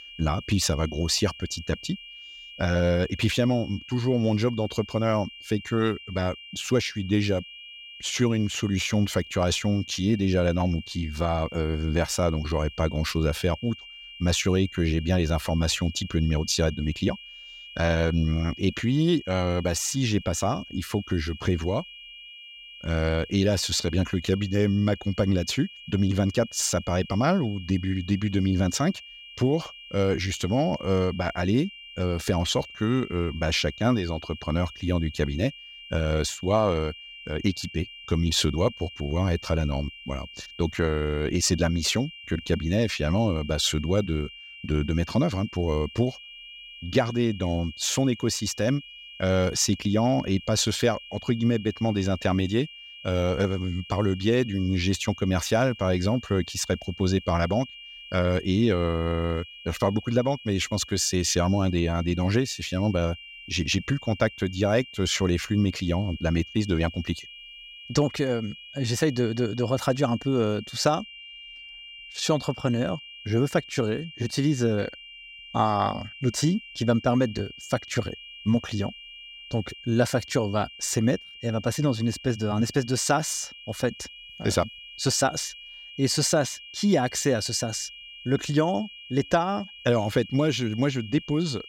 là, puis ça va grossir petit à petit. Euh, et puis finalement, toujours mon job d'entrepreneur fait que bah, soit je suis déjà sur une solution de facturation qui est déjà à la norme ou qui va euh, vers ça, donc je n'aurai pas grand chose à faire outre m'assurer que j'ai bien les informations type le numéro de siret de mes clients. Euh, et puis, euh, bah, si je n'ai pas ça, il faut que je prévoie. Euh, et là, ce serait bien que le cabinet m'accompagne là-dessus. 2024, ça paraît pas mal, ou début, début 2025, pour euh, justement euh, bah, aller. Euh, fait en sorte que euh, bah, chacun des entrepreneurs clients du cabinet euh, soit euh, euh, équipé comme il se doit pour pouvoir être à la norme. Voilà. Donc, euh, et c'est de la mission que le cabinet finalement euh, bah, se doit de, de, de mettre en œuvre hein, pour, pour garder dans son écosystème euh, ses clients et pas se faire entre guillemets bêtement des intermédiaires euh, euh, par le biais d'une gestion commerciale, par exemple, qui serait proposée par la banque. Euh, et euh, je parle beaucoup de la banque, mais je pense que c'est, c'est vraiment un des, un des dangers. C'est finalement, bah, j'ai, j'ai plus le contact direct sur les flux de mes clients. La maîtrise devient compliquée. Donc, euh, j'essaye de, de, de retraduire un peu euh, tout ça. Je suis entrepreneur, je veux facturer. J'utilise euh, un outil qui va me permettre de facturer mon client. Donc, la facture va s'émettre et elle va passer dans une espèce de, une espèce de SaaS, en fait. Euh, c'est ça. Ce SaaS. Et ce SaaS, qui a accès à ce SaaS le client, l'État. Alors en fait, moi je, moi, je dépose euh,